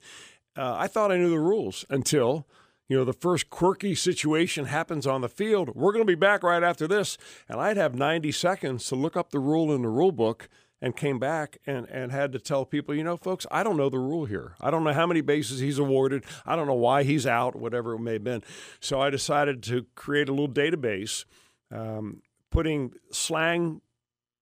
Uh, I thought I knew the rules until you know the first quirky situation happens on the field. We're going to be back right after this. And I'd have 90 seconds to look up the rule in the rule book and came back and and had to tell people, you know, folks, I don't know the rule here. I don't know how many bases he's awarded, I don't know why he's out, whatever it may have been. So I decided to create a little database. Um, putting slang